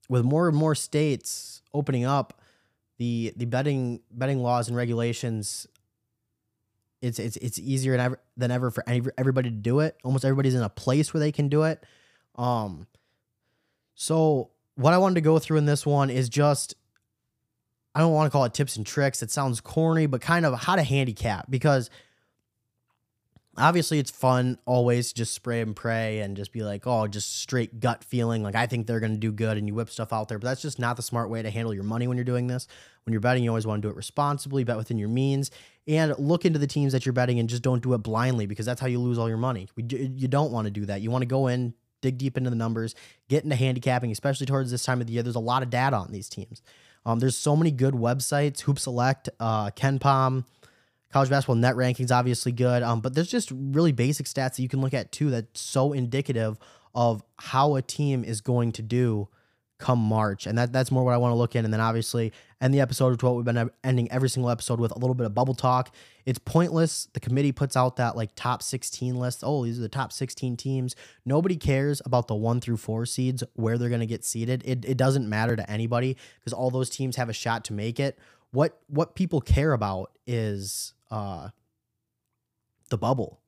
with more and more states opening up the the betting betting laws and regulations, it's it's it's easier than ever, than ever for everybody to do it. Almost everybody's in a place where they can do it um so what i wanted to go through in this one is just i don't want to call it tips and tricks it sounds corny but kind of how to handicap because obviously it's fun always to just spray and pray and just be like oh just straight gut feeling like i think they're gonna do good and you whip stuff out there but that's just not the smart way to handle your money when you're doing this when you're betting you always want to do it responsibly bet within your means and look into the teams that you're betting and just don't do it blindly because that's how you lose all your money you don't want to do that you want to go in Dig deep into the numbers, get into handicapping, especially towards this time of the year. There's a lot of data on these teams. Um, there's so many good websites Hoop Select, uh, Ken Palm, College Basketball Net Rankings, obviously good. Um, but there's just really basic stats that you can look at too that's so indicative of how a team is going to do come march and that, that's more what i want to look in and then obviously end the episode of 12 we've been ending every single episode with a little bit of bubble talk it's pointless the committee puts out that like top 16 list oh these are the top 16 teams nobody cares about the one through four seeds where they're going to get seeded it, it doesn't matter to anybody because all those teams have a shot to make it what what people care about is uh the bubble,